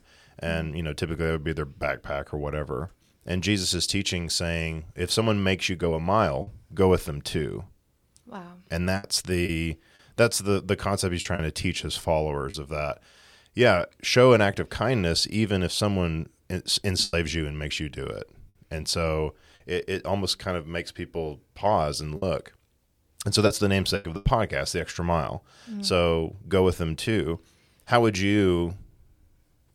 and you know typically it would be their backpack or whatever and Jesus is teaching, saying, "If someone makes you go a mile, go with them too." Wow and that's the that's the the concept he's trying to teach his followers of that. Yeah, show an act of kindness even if someone ens- enslaves you and makes you do it. And so it, it almost kind of makes people pause and look. and so that's the namesake of the podcast, the extra mile. Mm-hmm. So go with them too. How would you?